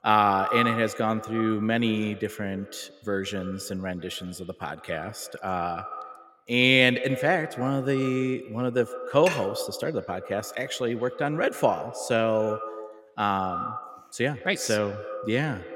uh, and it has gone through many different versions and renditions of the podcast. Uh, and in fact, one of the one of the co-hosts that started the podcast actually worked on Redfall. So, um, so yeah, right. So yeah,